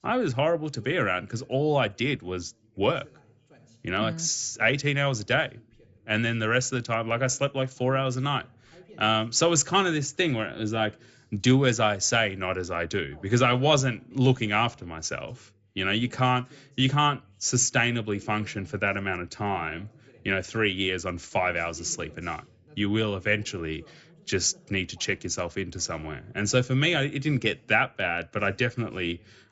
I was horrible to be around because all I did was work, you know, mm. like eighteen hours a day, and then the rest of the time, like I slept like four hours a night. Um, so it was kind of this thing where it was like, do as I say, not as I do, because I wasn't looking after myself. You know, you can't, you can't sustainably function for that amount of time, you know, 3 years on 5 hours of sleep a night. You will eventually just need to check yourself into somewhere. And so for me, I, it didn't get that bad, but I definitely